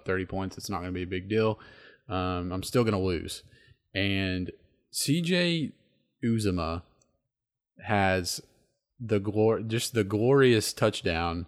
30 points; it's not going to be a big deal. Um, I'm still going to lose." And CJ Uzuma has the glor—just the glorious touchdown,